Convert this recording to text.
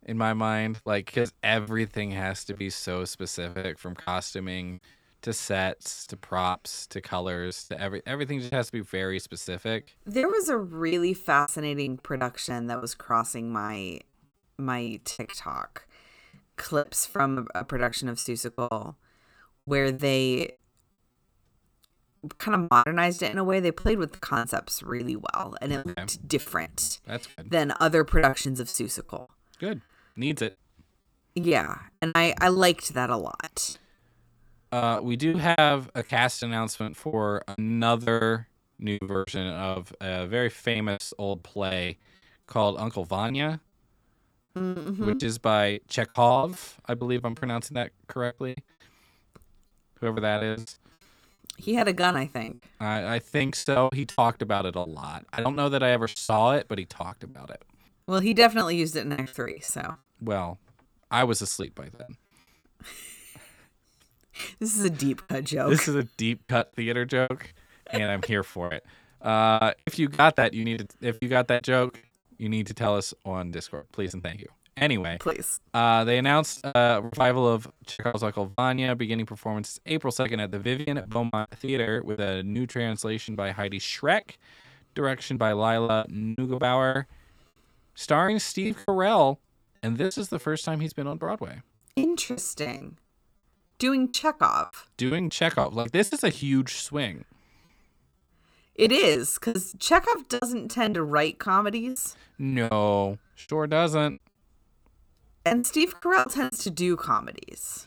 in my mind like because everything has to be so specific from costuming to sets, to props, to colors to every, everything just has to be very specific. There was a really fascinating production that was crossing my my TikTok clips from a, a production of Susicle where they kind of modernized it in a way they played with the concepts really well and it okay. looked different. That's good than other productions of Susicle Good needs it. Yeah and I, I liked that a lot. Uh, we do have a cast announcement for another new version of a very famous old play called Uncle Vanya, mm-hmm. which is by Chekhov. I believe I'm pronouncing that correctly. Whoever that is, he had a gun. I think. I, I think so. He talked about it a lot. I don't know that I ever saw it, but he talked about it. Well, he definitely used it in Act Three. So. Well, I was asleep by then. This is a deep cut joke. This is a deep cut theater joke, and I'm here for it. Uh, if you got that, you need to. If you got that joke, you need to tell us on Discord, please, and thank you. Anyway, please. Uh, they announced a revival of Chekhov's Uncle Vanya, beginning performance April second at the Vivian Beaumont Theater with a new translation by Heidi Schreck, direction by Lila nugabauer starring Steve Carell, and this is the first time he's been on Broadway. Interesting. Doing Chekhov. Doing Chekhov. Like, this is a huge swing. It is, because Chekhov doesn't tend to write comedies. No, sure doesn't. And Steve Carell tends to do comedies.